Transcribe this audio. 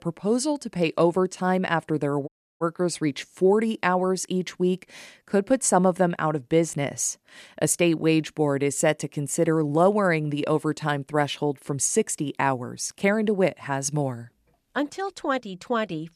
proposal to pay overtime after their workers reach 40 hours each week could put some of them out of business. A state wage board is set to consider lowering the overtime threshold from 60 hours. Karen DeWitt has more. Until 2020,